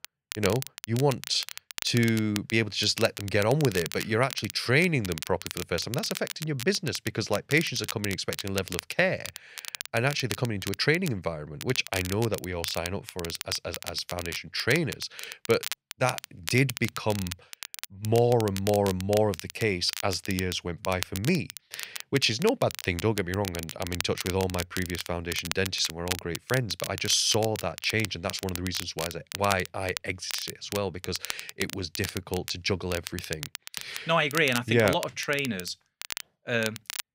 you know, you want to be able to just let them get on with it, but you're actually training them properly for the first time. That's affecting your business because, like, patients are coming in expecting a level of care, and actually, they're coming into a training environment, which I know that we all sign up for as, as, as, as foundation trainers. But that did become more and more and more of the case as the years went by for me. Which is no bad thing, don't get me wrong. And I'm in touch with all my previous foundation dentists and we're all great friends. But I just saw that change. And that's one of the reasons why I exited it as well, because it was difficult to juggle everything. No, I agree. And I think yeah. a lot of trainers uh,